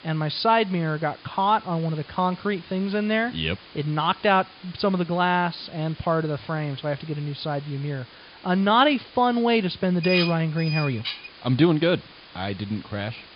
and my side mirror got caught on one of the concrete things in there. Yep. It knocked out some of the glass and part of the frame so I have to get a new side view mirror. A not a fun way to spend the day, Ryan Green. How are you? I'm doing good. I didn't crash,